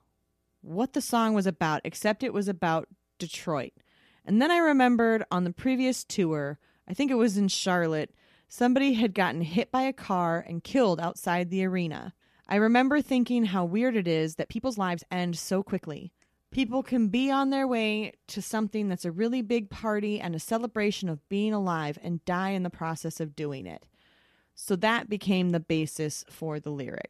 what the song was about, except it was about. Detroit. And then I remembered on the previous tour, I think it was in Charlotte, somebody had gotten hit by a car and killed outside the arena. I remember thinking how weird it is that people's lives end so quickly. People can be on their way to something that's a really big party and a celebration of being alive and die in the process of doing it. So that became the basis for the